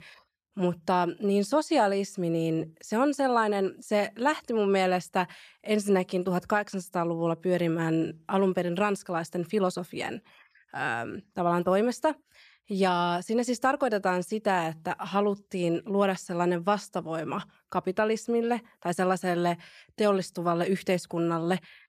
Mutta niin sosialismi, niin se on sellainen, se lähti mun mielestä ensinnäkin 1800-luvulla pyörimään alun perin ranskalaisten filosofien ö, tavallaan toimesta. Ja sinne siis tarkoitetaan sitä, että haluttiin luoda sellainen vastavoima kapitalismille tai sellaiselle teollistuvalle yhteiskunnalle.